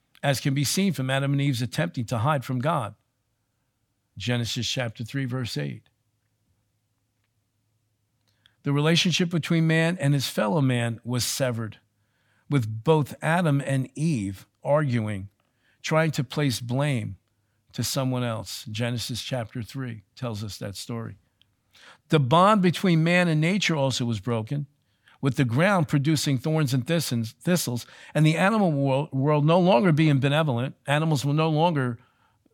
as can be seen from Adam and Eve's attempting to hide from God. Genesis chapter 3, verse 8. The relationship between man and his fellow man was severed, with both Adam and Eve arguing, trying to place blame to someone else. Genesis chapter 3 tells us that story. The bond between man and nature also was broken, with the ground producing thorns and thistles, and the animal world, world no longer being benevolent. Animals were no longer